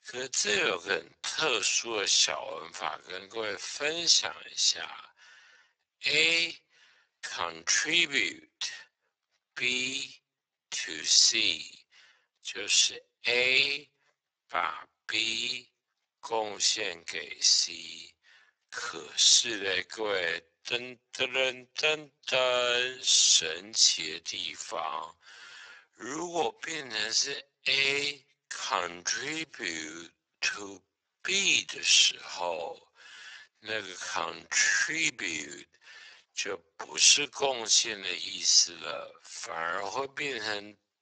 可这有个很特殊的小文法，跟各位分享一下：a contribute b to c，就是 a 把 b。贡献给 C，可是呢，各位噔噔噔噔噔，神奇的地方，如果变成是 A contribute to B 的时候，那个 contribute 就不是贡献的意思了，反而会变成